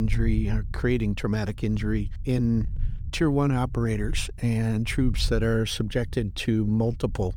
or creating traumatic injury in tier one operators and troops that are subjected to multiple